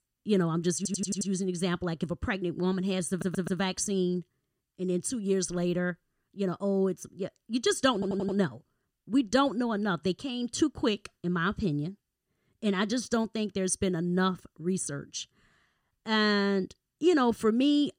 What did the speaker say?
You know, I'm just using an example. Like if a pregnant woman has the vaccine. And then two years later, you know, oh, it's, yeah, you just don't know. We don't know enough. They came too quick, in my opinion. And I just don't think there's been enough research. And, you know, for me,